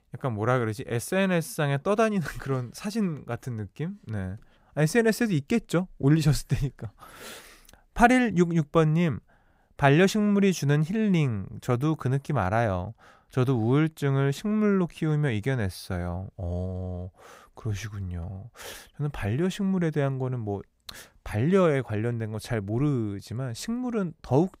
약간 뭐라 그러지? SNS상에 떠다니는 그런 사진 같은 느낌? 네 아니, SNS에도 있겠죠? 올리셨을 때니까. 8166번님. 반려식물이 주는 힐링. 저도 그 느낌 알아요. 저도 우울증을 식물로 키우며 이겨냈어요. 어, 그러시군요. 저는 반려식물에 대한 거는 뭐, 반려에 관련된 거잘 모르지만, 식물은